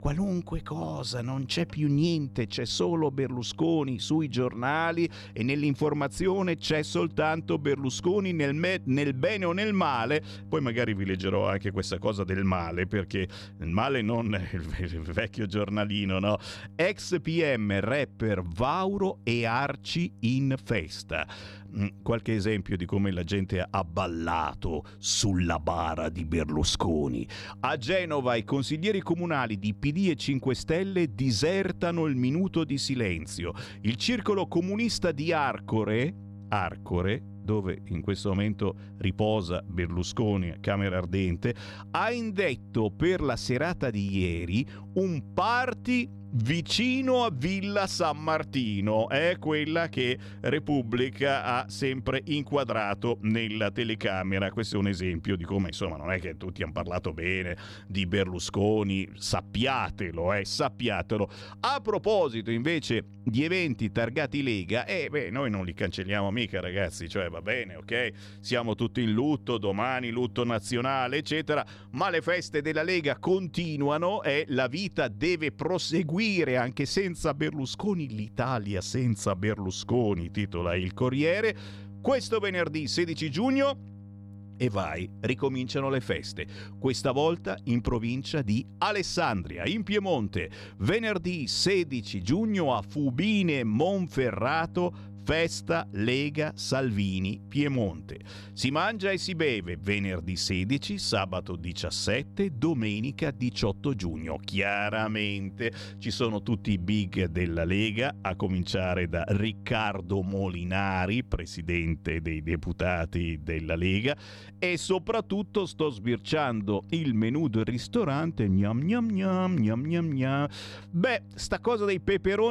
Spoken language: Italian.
qualunque cosa, non c'è più niente, c'è solo Berlusconi sui giornali e nell'informazione. C'è soltanto Berlusconi nel, me- nel bene o nel male. Poi magari vi leggerò anche questa cosa del male perché il male non è il vecchio giornalino. No? Ex PM, rapper Vauro e Arci in festa. Qualche esempio di come la gente ha ballato sulla bara di Berlusconi a Genova. I consiglieri comunali di PD e 5 Stelle disertano il minuto di silenzio. Il circolo comunista di Arcore. Arcore, dove in questo momento riposa Berlusconi, Camera Ardente, ha indetto per la serata di ieri un party vicino a Villa San Martino. È eh, quella che Repubblica ha sempre inquadrato nella telecamera. Questo è un esempio di come insomma non è che tutti hanno parlato bene di Berlusconi, sappiatelo, eh, sappiatelo. A proposito invece... Gli eventi targati Lega e eh, noi non li cancelliamo, mica, ragazzi. Cioè, va bene, ok. Siamo tutti in lutto, domani lutto nazionale, eccetera. Ma le feste della Lega continuano e eh, la vita deve proseguire anche senza Berlusconi. L'Italia senza Berlusconi, titola il Corriere, questo venerdì 16 giugno e vai, ricominciano le feste, questa volta in provincia di Alessandria, in Piemonte, venerdì 16 giugno a Fubine Monferrato. Festa Lega Salvini Piemonte. Si mangia e si beve. Venerdì 16, sabato 17, domenica 18 giugno. Chiaramente ci sono tutti i big della Lega, a cominciare da Riccardo Molinari, presidente dei deputati della Lega. E soprattutto sto sbirciando il menù del ristorante. Gnam gnam gnam gnam gnam. Beh, sta cosa dei